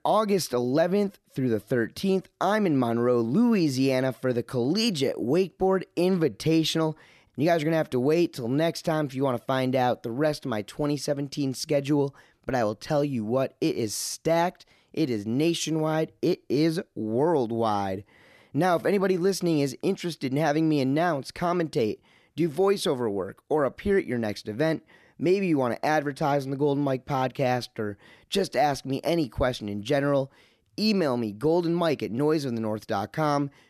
August 11th through the 13th, I'm in Monroe, Louisiana for the Collegiate Wakeboard Invitational. And you guys are going to have to wait till next time if you want to find out the rest of my 2017 schedule, but I will tell you what, it is stacked. It is nationwide. It is worldwide. Now, if anybody listening is interested in having me announce, commentate, do voiceover work, or appear at your next event, maybe you want to advertise on the Golden Mike Podcast or just ask me any question in general, email me goldenmike at noiseofthenorth.com.